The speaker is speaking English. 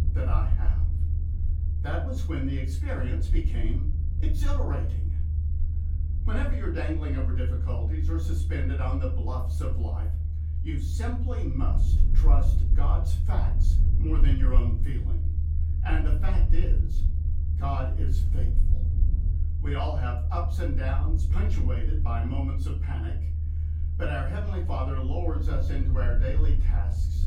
That I have. That was when the experience became exhilarating. Whenever you're dangling over difficulties or suspended on the bluffs of life, you simply must trust God's facts more than your own feeling. And the fact is, God is faithful. We all have ups and downs punctuated by moments of panic, but our Heavenly Father lowers us into our daily tasks.